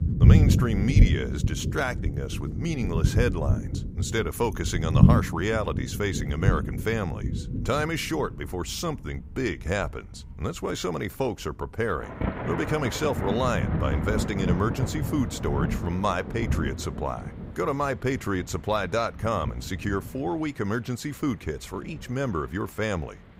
The mainstream media is distracting us with meaningless headlines instead of focusing on the harsh realities facing American families. Time is short before something big happens, and that's why so many folks are preparing. They're becoming self reliant by investing in emergency food storage from My Patriot Supply. Go to MyPatriotsupply.com and secure four week emergency food kits for each member of your family.